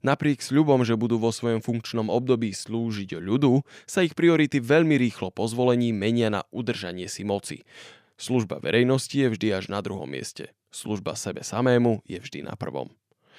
Napriek sľubom, že budú vo svojom funkčnom období slúžiť ľudu, sa ich priority veľmi rýchlo pozvolení menia na udržanie si moci. Služba verejnosti je vždy až na druhom mieste, služba sebe samému je vždy na prvom.